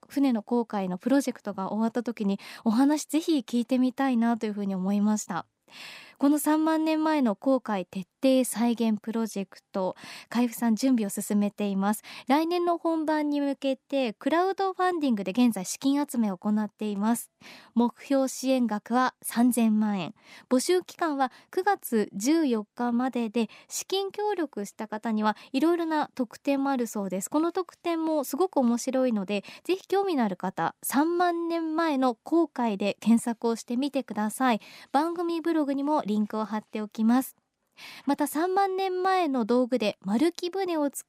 船の航海のプロジェクトが終わった時にお話ぜひ聞いてみたいなというふうに思いました。この3万年前の公開徹底再現プロジェクト海部さん準備を進めています来年の本番に向けてクラウドファンディングで現在資金集めを行っています目標支援額は3000万円募集期間は9月14日までで資金協力した方にはいろいろな特典もあるそうですこの特典もすごく面白いのでぜひ興味のある方3万年前の公開で検索をしてみてください番組ブログにもリンクを貼っておきますまた3万年前の道具で丸木舟を